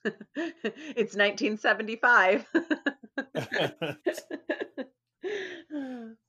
it's